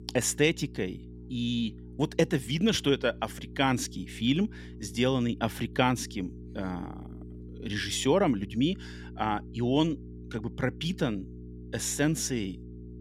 эстетикой и вот это видно, что это африканский фильм, сделанный африканским режиссером, людьми, и он как бы пропитан эссенцией